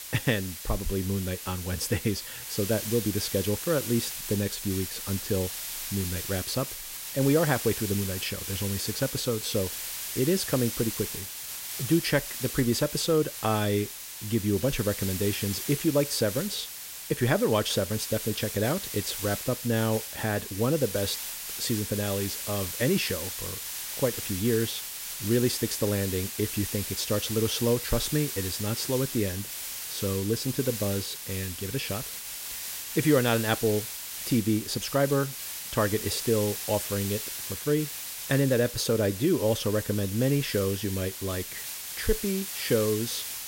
and probably Moon Knight on Wednesdays. So that will be the schedule for at least the next few weeks until Moon Knight wraps up. And we are halfway through the Moon Knight show. There's only six episodes, so it is coming pretty quickly. Do check the previous episode. I give you a bunch of recommendations. If you liked Severance, if you haven't watched Severance, definitely check it out. It's wrapped up now, had one of the best. Season finales of any show for quite a few years really sticks the landing. If you think it starts a little slow, trust me, it is not slow at the end. So listen to the buzz and give it a shot. If you are not an Apple TV subscriber, Target is still offering it for free. And in that episode, I do also recommend many shows you might like, trippy shows